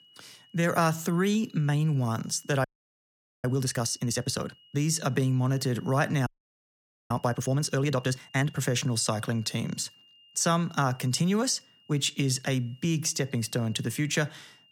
There are three main ones that I will discuss in this episode. These are being monitored right now by performance early adopters and professional cycling teams. Some are continuous, which is a big stepping stone to the future.